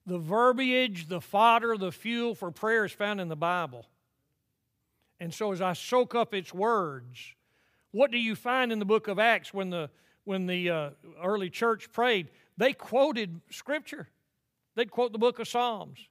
The verbiage, the fodder, the fuel for prayer is found in the Bible. And so as I soak up its words, what do you find in the book of Acts when the when the uh, early church prayed? They quoted scripture. They'd quote the book of Psalms.